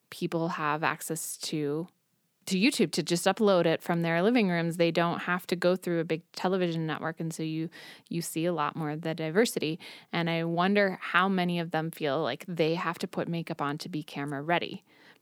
people have access to to youtube to just upload it from their living rooms they don't have to go through a big television network and so you you see a lot more of the diversity and i wonder how many of them feel like they have to put makeup on to be camera ready